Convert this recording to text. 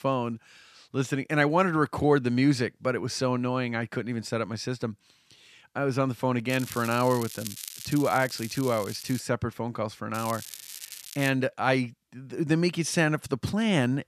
phone listening and I wanted to record the music but it was so annoying I couldn't even set up my system. I was on the phone again for an hour with them, two actually 2 hours, two separate phone calls for an hour. And I they make you sign up for the plan